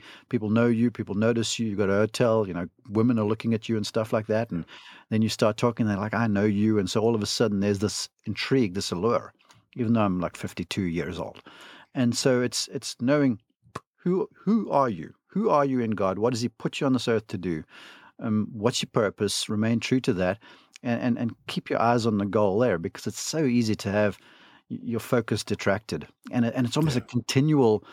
people know you, people notice you, you got a hotel, you know, women are looking at you and stuff like that. And then you start talking, they're like, I know you. And so all of a sudden there's this intrigue, this allure, even though I'm like fifty-two years old. And so it's it's knowing who who are you? Who are you in God? What does he put you on this earth to do? Um, what's your purpose? Remain true to that and, and and keep your eyes on the goal there, because it's so easy to have your focus detracted, and and it's almost yeah. a continual